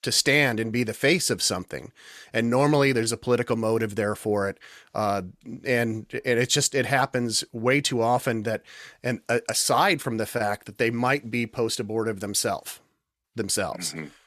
To stand and be the face of something, and normally there is a political motive there for it, uh, and and it just it happens way too often that, and a, aside from the fact that they might be post-abortive themself, themselves, themselves, mm-hmm.